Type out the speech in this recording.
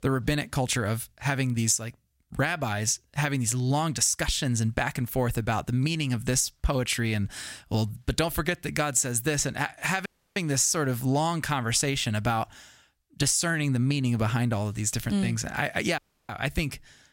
the rabbinic culture of having these like rabbis having these long discussions and back and forth about the meaning of this poetry and well but don't forget that god says this and having this sort of long conversation about discerning the meaning behind all of these different mm. things I, I yeah i think